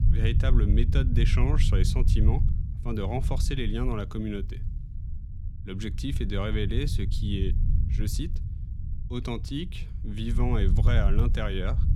véritable méthode d'échange sur les sentiments afin de renforcer les liens dans la communauté. L'objectif est de révéler ce qui est, je cite, authentique, vivant et vrai à l'intérieur,